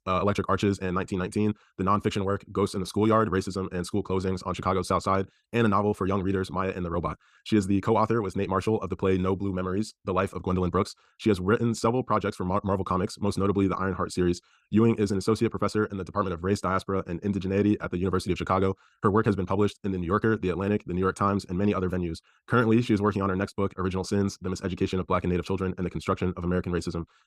uh, Electric Arches and 1919, the non fiction work Ghosts in the Schoolyard, Racism and School Closings on Chicago's South Side, and a novel for young readers, Maya and the Robot. She is the co author with Nate Marshall of the play No Blue Memories, The Life of Gwendolyn Brooks. She has written several projects for Mar- Marvel Comics, most notably the Ironheart series. Ewing is an associate professor in the Department of Race, Diaspora, and Indigeneity at the University of Chicago. Her work has been published in the New Yorker, the Atlantic, the New York Times, and many other venues. Currently, she is working on her next book, Original Sins The Miseducation of Black and Native Children, and the Construction of American Racism,